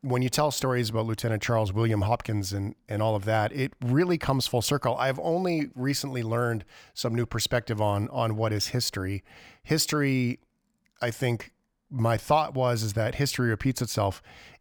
when you tell stories about Lieutenant Charles William Hopkins and and all of that, it really comes full circle. I've only recently learned some new perspective on on what is history. History, I think. My thought was is that history repeats itself